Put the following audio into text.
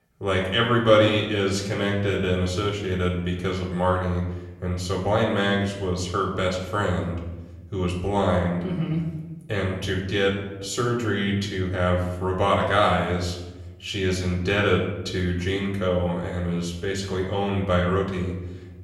Like, everybody is connected and associated because of Marnie. And so, Blind Mags was her best friend who was blind. Mm-hmm. And to get surgery to have robotic eyes, she is indebted to Gene Co. and is basically owned by Roti